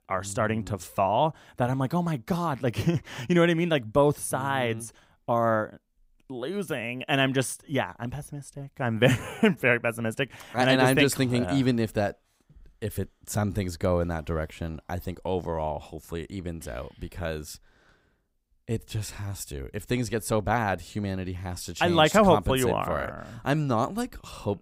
are starting mm. to fall. That I'm like, oh my god! Like, you know what I mean? Like, both sides mm. are losing, and I'm just yeah, I'm pessimistic. I'm very, very pessimistic. And, and, I and I just I'm think, just thinking, uh, even if that, if it some things go in that direction, I think overall, hopefully, it evens out because. It just has to. If things get so bad, humanity has to change. I like to how hopeful you are. It. I'm not like